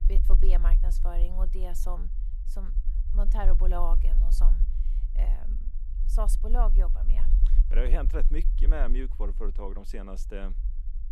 B2B-marknadsföring och det som, som Montärobolagen och som eh, SAS-bolag jobbar med. Men det har ju hänt rätt mycket med mjukvaruföretag de senaste